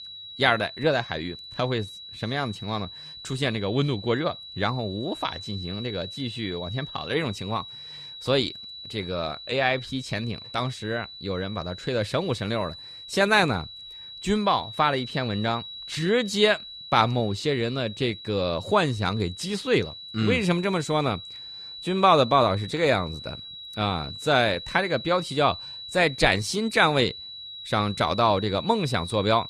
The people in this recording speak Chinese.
亚热带热带海域，它会什么样的情况呢？出现这个温度过热，然后无法进行这个继续往前跑的这种情况，所以。这个 AIP 潜艇，当时有人把它吹得神五神六了。现在呢，军报发了一篇文章，直接把某些人的这个幻想给击碎了。嗯、为什么这么说呢？军报的报道是这个样子的啊，在它这个标题叫“在崭新站位上找到这个梦想坐标